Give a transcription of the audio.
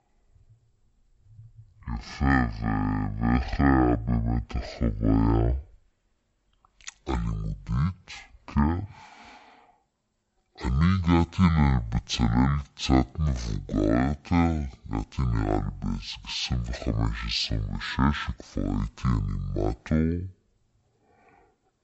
יפה, ו- ואיך היה באמת החוויה? הלימודית? כן? אני הגעתי לבצלאל קצת מבוגר יותר, הגעתי נראה לי ב-25-26, כבר הייתי אנימטור,